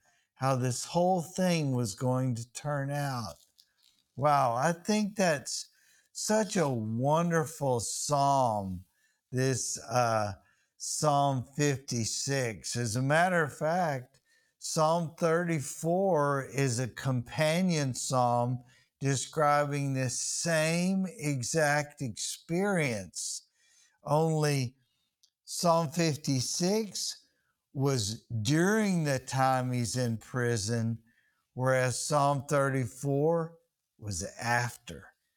how this whole thing was going to turn out. Wow. I think that's such a wonderful Psalm, this uh, Psalm 56. As a matter of fact, Psalm 34 is a companion Psalm describing the same exact experience. Only Psalm 56 was during the time he's in prison, whereas Psalm 34 was after.